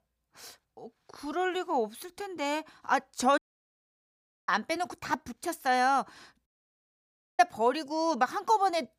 어, 그럴 리가 없을 텐데. 아저 안 빼놓고 다 붙였어요. 길에다 버리고 막 한꺼번에